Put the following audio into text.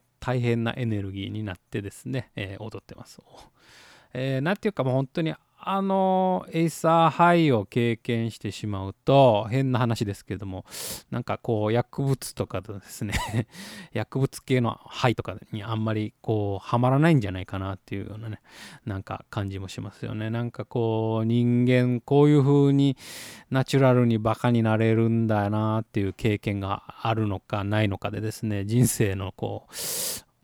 大変なエネルギーになってですねえ踊ってます 。ていうかもう本当にあのエイサーハイを経験してしまうと変な話ですけどもなんかこう薬物とかですね 薬物系の肺とかにあんまりこうはまらないんじゃないかなっていうようなねなんか感じもしますよねなんかこう人間こういう風にナチュラルにバカになれるんだなっていう経験があるのかないのかでですね人生のこう